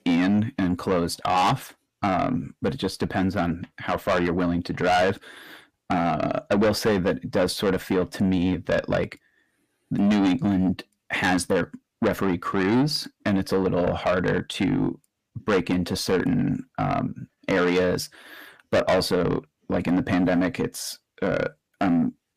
in and closed off. Um, but it just depends on how far you're willing to drive uh, i will say that it does sort of feel to me that like new england has their referee crews and it's a little harder to break into certain um, areas but also like in the pandemic it's uh, i'm